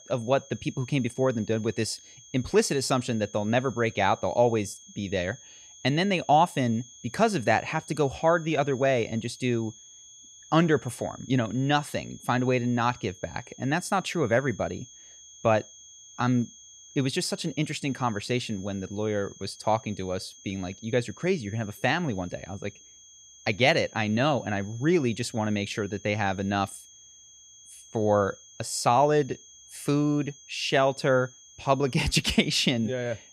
of what the people who came before them did with this implicit assumption that they'll never break out, they'll always be there. And then they often, because of that, have to go hard the other way and just do underperform, you know, nothing, find a way to not give back. And that's not true of everybody, but I'm it was just such an interesting conversation when the lawyer was talking to us, being like, You guys are crazy. You're going to have a family one day. I was like, I get it. I know. And I really just want to make sure that they have enough for a solid food, shelter, public education, yeah,